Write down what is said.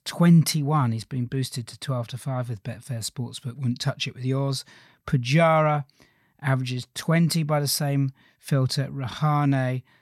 21. He's been boosted to 12 to 5 with Betfair Sportsbook. Wouldn't touch it with yours. Pujara averages 20 by the same filter. Rahane,